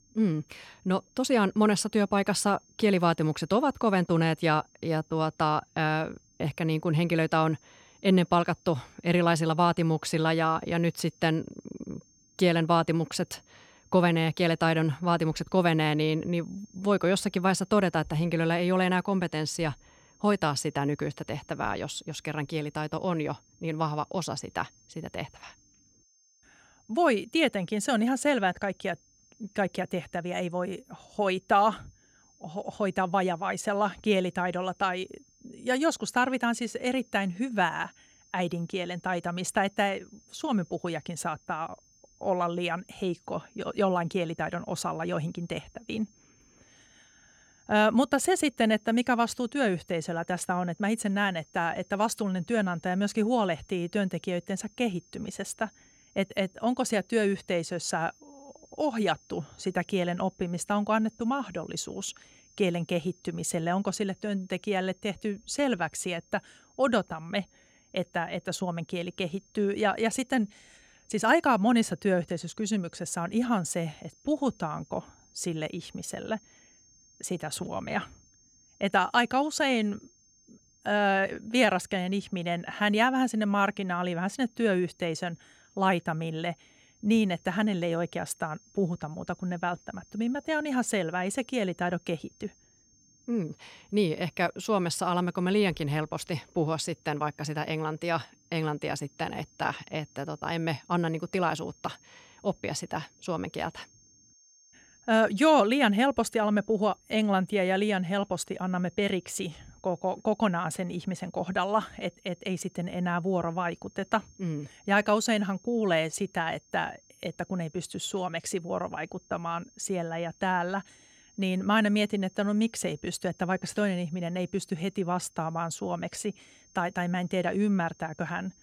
Mm. No tosiaan monessa työpaikassa kielivaatimukset ovat koventuneet ja, ja tuota, ehkä niin kuin henkilöitä on ennen palkattu erilaisilla vaatimuksilla ja, ja nyt sitten kielen vaatimukset kovenee, kieletaidon vaatimukset kovenee, niin, niin, voiko jossakin vaiheessa todeta, että henkilöllä ei ole enää kompetenssia hoitaa sitä nykyistä tehtävää, jos, jos, kerran kielitaito on jo niin vahva osa sitä, sitä tehtävää? Voi, tietenkin. Se on ihan selvää, että kaikkia, kaikkia tehtäviä ei voi hoitaa, ho, hoitaa vajavaisella kielitaidolla. Tai, ja joskus tarvitaan siis erittäin hyvää äidinkielen taitamista, että suomen puhujakin saattaa olla liian heikko jo, jollain kielitaidon osalla joihinkin tehtäviin. Ö, mutta se sitten, että mikä vastuu työyhteisöllä tästä on, että mä itse näen, että että vastuullinen työnantaja myöskin huolehtii työntekijöidensä kehittymisestä. Että et, onko siellä työyhteisössä ohjattu sitä kielen oppimista, onko annettu mahdollisuus kielen kehittymiselle, onko sille työntekijälle tehty selväksi, että odotamme, että, että suomen kieli kehittyy ja, ja sitten Siis aika monissa työyhteisöskysymyksissä on ihan se, että puhutaanko sille ihmiselle sitä suomea. Että aika usein vieraskenen ihminen, hän jää vähän sinne markkinaaliin, vähän sinne työyhteisön laitamille niin, että hänelle ei oikeastaan puhuta muuta kuin ne välttämättömiimmät ja on ihan selvää, ei se kielitaido kehity. Mm. Niin, ehkä Suomessa alamme liiankin helposti puhua sitten vaikka sitä englantia, englantia sitten, että, että tota, emme anna niin kuin, tilaisuutta oppia sitä suomen kieltä? Äh, joo, liian helposti alamme puhua englantia ja liian helposti annamme periksi koko, kokonaan sen ihmisen kohdalla, että et ei sitten enää vuorovaikuteta. Mm. Ja aika useinhan kuulee sitä, että, että kun ei pysty suomeksi vuorovaikuttamaan siellä ja täällä. Niin mä aina mietin, että no, miksei pysty, että vaikka se toinen ihminen ei pysty heti vastaamaan suomeksi, tai, tai mä en tiedä, ymmärtääkö hän